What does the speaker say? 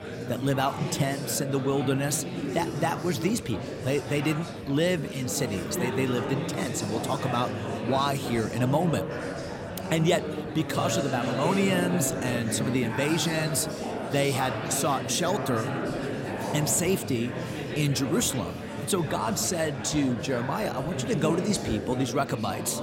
that live out in tents in the wilderness. that that was these people. they They didn't live in cities. they They lived in tents, and we'll talk about why here in a moment. And yet, because of the Babylonians and some of the invasions, they had sought shelter and safety in Jerusalem. And so God said to Jeremiah, I want you to go to these people, these Rechabites,